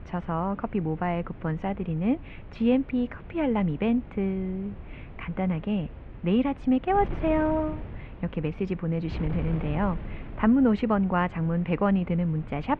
커피 모바일 쿠폰 쏴드리는 GMP 커피 알람 이벤트. 간단하게. 내일 아침에 깨워주세요. 이렇게 메시지 보내주시면 되는데요. 단문 50원과 장문 100원이 드는 문자